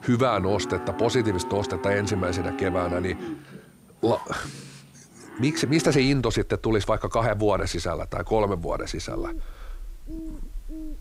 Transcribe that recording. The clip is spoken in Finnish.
hyvää nostetta, positiivista nostetta ensimmäisenä keväänä, niin la- Miksi, mistä se into sitten tulisi vaikka kahden vuoden sisällä tai kolmen vuoden sisällä?